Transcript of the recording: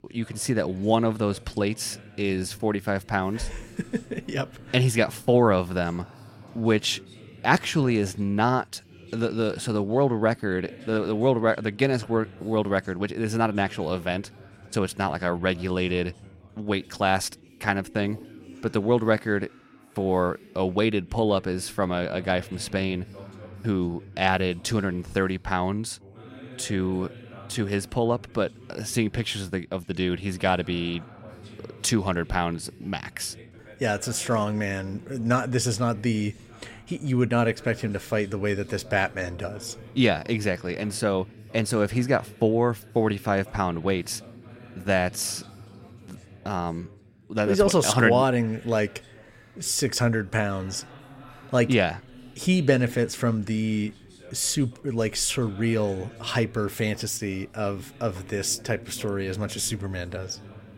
you can see that one of those plates is 45 pounds. yep. And he's got four of them, which actually is not the, the, so the world record, the, the, world re- the Guinness wor- World Record, which is not an actual event. So it's not like a regulated weight class kind of thing. But the world record for a weighted pull up is from a, a guy from Spain who added 230 pounds to to his pull-up but seeing pictures of the of the dude he's got to be 200 pounds max yeah it's a strong man not this is not the he, you would not expect him to fight the way that this batman does yeah exactly and so and so if he's got 4 45 pound weights that's um that's also what, squatting 100. like 600 pounds like yeah he benefits from the super, like surreal, hyper fantasy of of this type of story as much as Superman does.